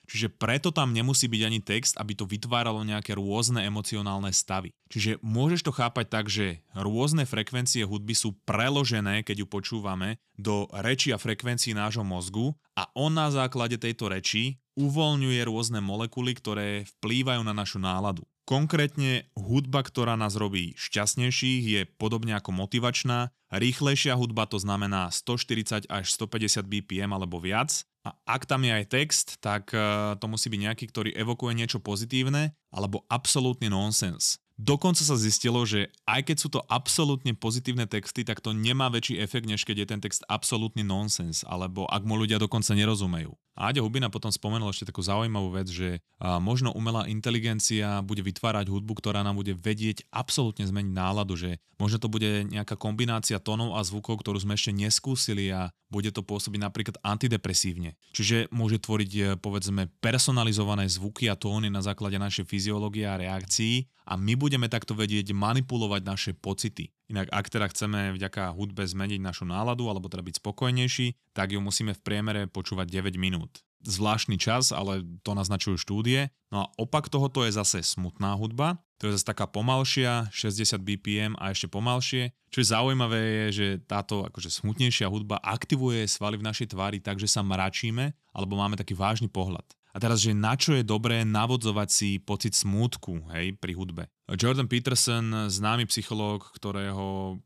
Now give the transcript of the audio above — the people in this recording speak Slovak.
Čiže preto tam nemusí byť ani text, aby to vytváralo nejaké rôzne emocionálne stavy. Čiže môžeš to chápať tak, že rôzne frekvencie hudby sú preložené, keď ju počúvame, do reči a frekvencií nášho mozgu a on na základe tejto reči uvoľňuje rôzne molekuly, ktoré vplývajú na našu náladu. Konkrétne hudba, ktorá nás robí šťastnejších, je podobne ako motivačná. Rýchlejšia hudba to znamená 140 až 150 bpm alebo viac. A ak tam je aj text, tak to musí byť nejaký, ktorý evokuje niečo pozitívne alebo absolútny nonsens. Dokonca sa zistilo, že aj keď sú to absolútne pozitívne texty, tak to nemá väčší efekt, než keď je ten text absolútny nonsens alebo ak mu ľudia dokonca nerozumejú. A Ade Hubina potom spomenul ešte takú zaujímavú vec, že možno umelá inteligencia bude vytvárať hudbu, ktorá nám bude vedieť absolútne zmeniť náladu, že možno to bude nejaká kombinácia tónov a zvukov, ktorú sme ešte neskúsili a bude to pôsobiť napríklad antidepresívne. Čiže môže tvoriť povedzme personalizované zvuky a tóny na základe našej fyziológie a reakcií a my budeme takto vedieť manipulovať naše pocity. Inak ak teda chceme vďaka hudbe zmeniť našu náladu alebo teda byť spokojnejší, tak ju musíme v priemere počúvať 9 minút. Zvláštny čas, ale to naznačujú štúdie. No a opak tohoto je zase smutná hudba, to je zase taká pomalšia, 60 BPM a ešte pomalšie. Čo je zaujímavé je, že táto akože smutnejšia hudba aktivuje svaly v našej tvári, takže sa mračíme alebo máme taký vážny pohľad. A teraz, že na čo je dobré navodzovať si pocit smutku, hej pri hudbe? Jordan Peterson, známy psycholog, ktorého